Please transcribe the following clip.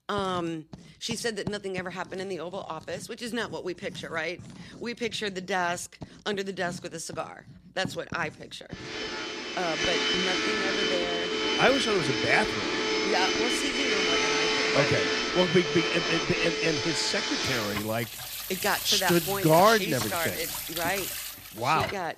Um, she said that nothing ever happened in the Oval Office, which is not what we picture, right? We picture the desk under the desk with a cigar. That's what I picture. Uh, but nothing ever there. I always thought it was a bathroom. Yeah. Well, see, you know more than I do. But- okay. Well, and and his secretary, like, it got to stood that point. That she started, right? Wow, she got